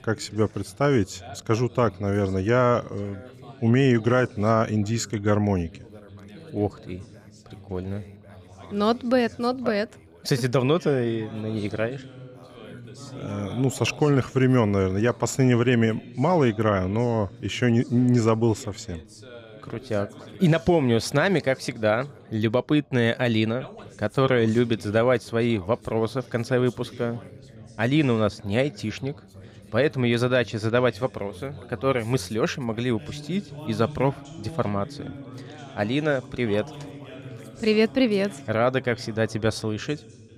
как себя представить. Скажу так, наверное, я э, умею играть на индийской гармонике. Ох ты, прикольно. Not bad, not bad. А, кстати, давно ты на ней играешь? Ну, со школьных времен, наверное. Я в последнее время мало играю, но еще не, не забыл совсем. Крутяк. И напомню, с нами, как всегда, любопытная Алина, которая любит задавать свои вопросы в конце выпуска. Алина у нас не айтишник, поэтому ее задача задавать вопросы, которые мы с Лешей могли упустить из-за проф деформации. Алина, привет. Привет, привет. Рада, как всегда, тебя слышать.